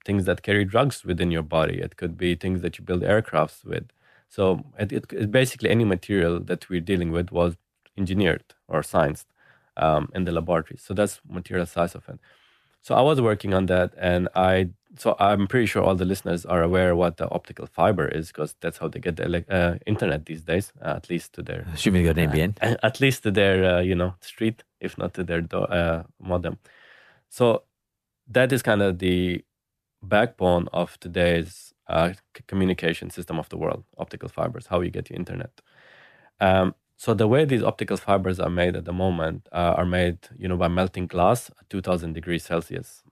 things that carry drugs within your body it could be things that you build aircrafts with so it's it, it, basically any material that we're dealing with was engineered or science um, in the laboratory so that's material size of it so i was working on that and i so I'm pretty sure all the listeners are aware what the optical fiber is because that's how they get the uh, internet these days, uh, at least to their... You got an right. At least to their, uh, you know, street, if not to their do- uh, modem. So that is kind of the backbone of today's uh, communication system of the world, optical fibers, how you get the internet. Um, so the way these optical fibers are made at the moment uh, are made, you know, by melting glass at 2,000 degrees Celsius,